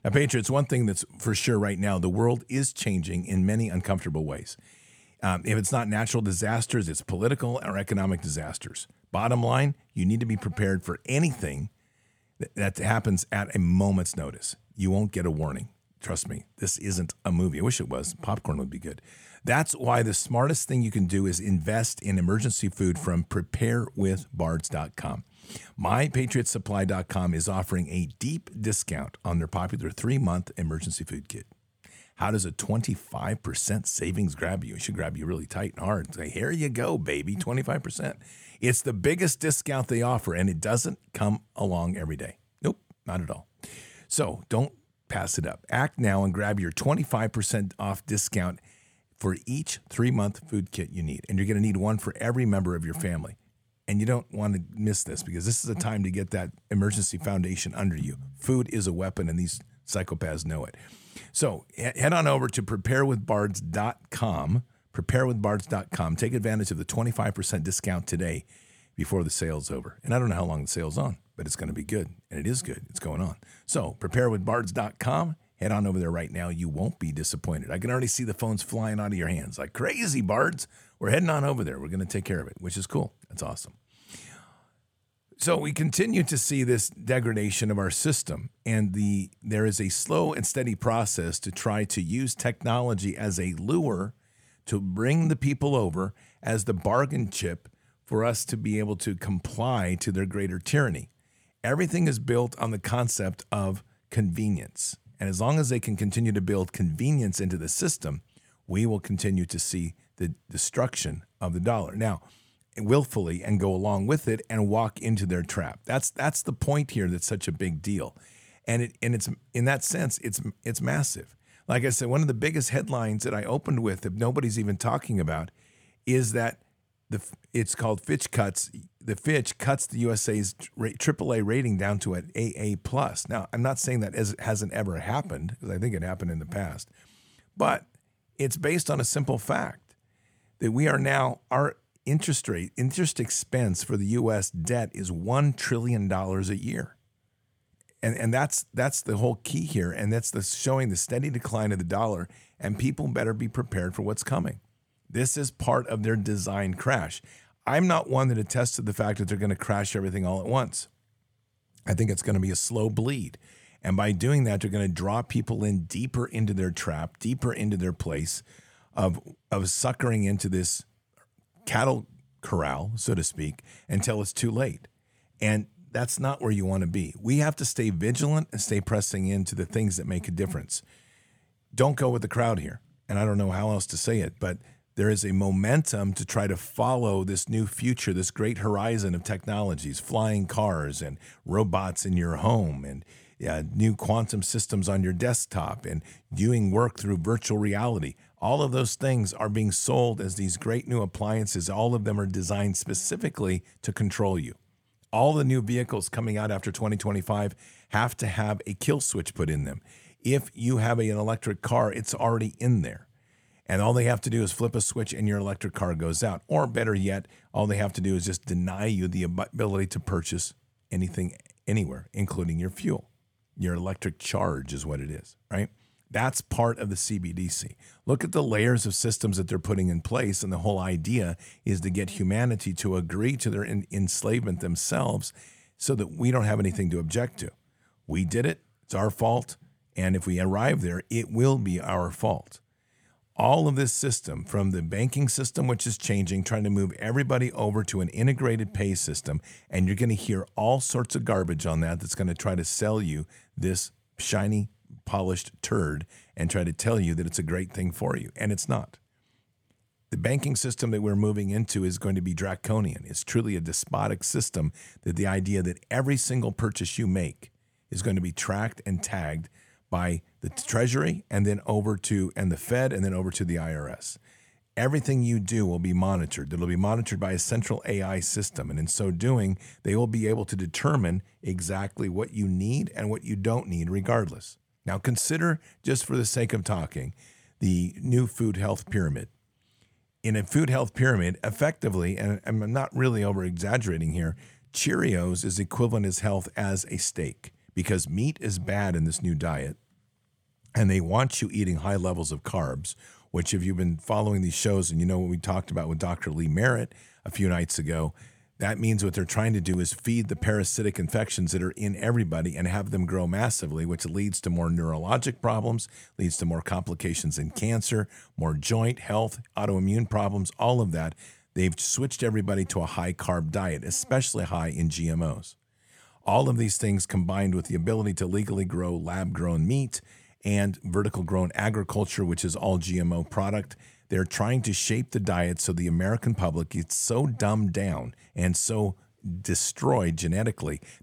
Now, Patriots, one thing that's for sure right now the world is changing in many uncomfortable ways. Um, if it's not natural disasters, it's political or economic disasters. Bottom line, you need to be prepared for anything. That happens at a moment's notice. You won't get a warning. Trust me, this isn't a movie. I wish it was. Popcorn would be good. That's why the smartest thing you can do is invest in emergency food from preparewithbards.com. Mypatriotsupply.com is offering a deep discount on their popular three month emergency food kit. How does a 25% savings grab you? It should grab you really tight and hard. And say, here you go, baby, 25%. It's the biggest discount they offer, and it doesn't come along every day. Nope, not at all. So don't pass it up. Act now and grab your 25% off discount for each three month food kit you need. And you're going to need one for every member of your family. And you don't want to miss this because this is a time to get that emergency foundation under you. Food is a weapon, and these psychopaths know it. So head on over to preparewithbards.com prepare with bards.com take advantage of the 25% discount today before the sales over and i don't know how long the sales on but it's going to be good and it is good it's going on so preparewithbards.com. head on over there right now you won't be disappointed i can already see the phones flying out of your hands like crazy bards we're heading on over there we're going to take care of it which is cool that's awesome so we continue to see this degradation of our system and the there is a slow and steady process to try to use technology as a lure to bring the people over as the bargain chip for us to be able to comply to their greater tyranny everything is built on the concept of convenience and as long as they can continue to build convenience into the system we will continue to see the destruction of the dollar now willfully and go along with it and walk into their trap that's that's the point here that's such a big deal and it, and it's in that sense it's it's massive like I said, one of the biggest headlines that I opened with that nobody's even talking about is that the, it's called Fitch cuts the Fitch cuts the USA's AAA rating down to an AA Now I'm not saying that as hasn't ever happened because I think it happened in the past, but it's based on a simple fact that we are now our interest rate interest expense for the U.S. debt is one trillion dollars a year. And, and that's that's the whole key here, and that's the showing the steady decline of the dollar, and people better be prepared for what's coming. This is part of their design crash. I'm not one that attests to the fact that they're gonna crash everything all at once. I think it's gonna be a slow bleed. And by doing that, they're gonna draw people in deeper into their trap, deeper into their place of of suckering into this cattle corral, so to speak, until it's too late. And that's not where you want to be. We have to stay vigilant and stay pressing into the things that make a difference. Don't go with the crowd here. And I don't know how else to say it, but there is a momentum to try to follow this new future, this great horizon of technologies flying cars and robots in your home and yeah, new quantum systems on your desktop and doing work through virtual reality. All of those things are being sold as these great new appliances. All of them are designed specifically to control you. All the new vehicles coming out after 2025 have to have a kill switch put in them. If you have an electric car, it's already in there. And all they have to do is flip a switch and your electric car goes out. Or better yet, all they have to do is just deny you the ability to purchase anything anywhere, including your fuel. Your electric charge is what it is, right? That's part of the CBDC. Look at the layers of systems that they're putting in place. And the whole idea is to get humanity to agree to their in- enslavement themselves so that we don't have anything to object to. We did it. It's our fault. And if we arrive there, it will be our fault. All of this system from the banking system, which is changing, trying to move everybody over to an integrated pay system. And you're going to hear all sorts of garbage on that that's going to try to sell you this shiny polished turd and try to tell you that it's a great thing for you and it's not the banking system that we're moving into is going to be draconian it's truly a despotic system that the idea that every single purchase you make is going to be tracked and tagged by the treasury and then over to and the fed and then over to the IRS everything you do will be monitored it'll be monitored by a central ai system and in so doing they will be able to determine exactly what you need and what you don't need regardless now consider just for the sake of talking the new food health pyramid in a food health pyramid effectively and i'm not really over exaggerating here cheerios is equivalent as health as a steak because meat is bad in this new diet and they want you eating high levels of carbs which if you've been following these shows and you know what we talked about with dr lee merritt a few nights ago that means what they're trying to do is feed the parasitic infections that are in everybody and have them grow massively, which leads to more neurologic problems, leads to more complications in cancer, more joint health, autoimmune problems, all of that. They've switched everybody to a high carb diet, especially high in GMOs. All of these things combined with the ability to legally grow lab grown meat and vertical grown agriculture, which is all GMO product. They're trying to shape the diet so the American public gets so dumbed down and so destroyed genetically